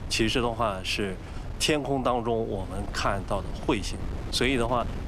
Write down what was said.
其实的话是天空当中我们看到的彗星。所以的话